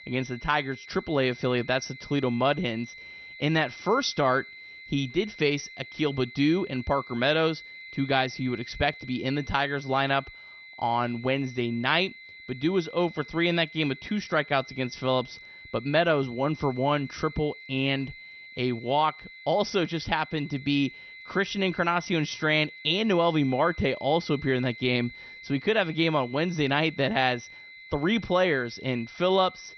against the Tigers' AAA affiliate. That's the Toledo Mud Hens. In that first start, he did face Akil Badu and Parker Meadows, two guys who you would expect to be in the Tigers lineup on Wednesday night. Badu was 0 for 3 in that game with two strikeouts against Phillips, but Meadows one for one, triple and a walk. Also just happened to be Christian and strand and Noelvi Marte also appeared in that game. So we could have a game on Wednesday night that has three players in Phillips,